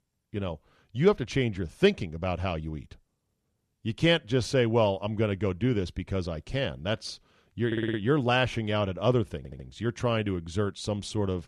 you know, you have to change your thinking about how you eat. You can't just say, well, I'm going to go do this because I can. That's you you're lashing out at other things. You're trying to exert some sort of